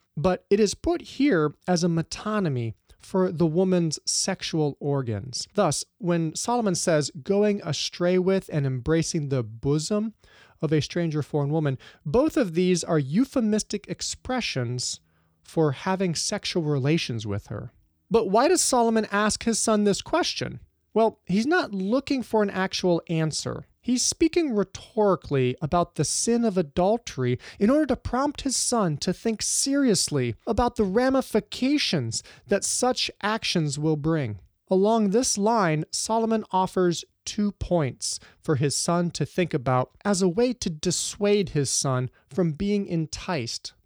but it is put here as a metonymy for the woman's sexual organs thus when solomon says going astray with and embracing the bosom of a stranger foreign woman both of these are euphemistic expressions for having sexual relations with her but why does solomon ask his son this question well he's not looking for an actual answer He's speaking rhetorically about the sin of adultery in order to prompt his son to think seriously about the ramifications that such actions will bring. Along this line, Solomon offers two points for his son to think about as a way to dissuade his son from being enticed